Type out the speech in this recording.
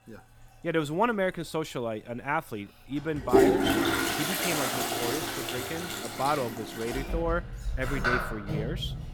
yeah yeah there was one american socialite an athlete eben byers he became like notorious for drinking a bottle of this radithor every day for years